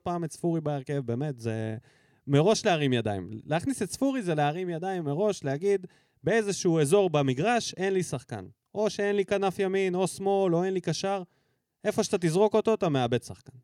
פעם את צפורי בהרכב, באמת, זה... מראש להרים ידיים. להכניס את צפורי זה להרים ידיים מראש, להגיד, באיזשהו אזור במגרש, אין לי שחקן. או שאין לי כנף ימין, או שמאל, או אין לי קשר. איפה שאתה תזרוק אותו, אתה מאבד שחקן.